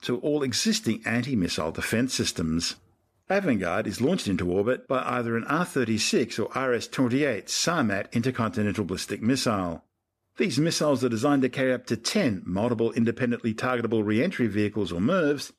to all existing anti-missile defence systems. Avangard is launched into orbit by either an R-36 or RS-28 Sarmat intercontinental ballistic missile. These missiles are designed to carry up to 10 multiple independently targetable re-entry vehicles or MIRVs